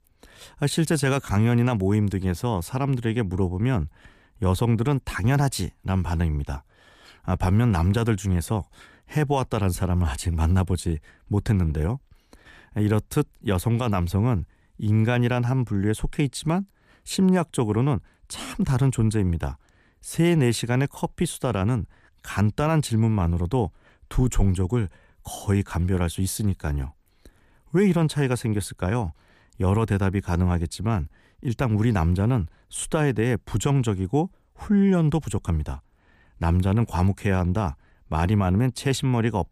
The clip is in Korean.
실제 제가 강연이나 모임 등에서 사람들에게 물어보면 여성들은 당연하지 라는 반응입니다. 반면 남자들 중에서 해보았다란 사람을 아직 만나보지 못했는데요. 이렇듯 여성과 남성은 인간이란 한 분류에 속해 있지만 심리학적으로는 참 다른 존재입니다. 세네 시간의 커피 수다라는 간단한 질문만으로도 두 종족을 거의 감별할 수 있으니까요. 왜 이런 차이가 생겼을까요? 여러 대답이 가능하겠지만 일단 우리 남자는 수다에 대해 부정적이고 훈련도 부족합니다. 남자는 과묵해야 한다. 말이 많으면 체신머리가